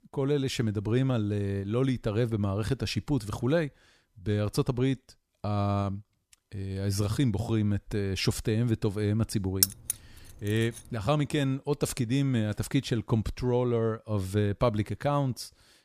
כל אלה שמדברים על לא להתערב במערכת השיפוט וכולי, בארצות הברית האזרחים בוחרים את שופטיהם ותובעיהם הציבוריים. לאחר מכן, עוד תפקידים, התפקיד של Comptroller of Public Accounts,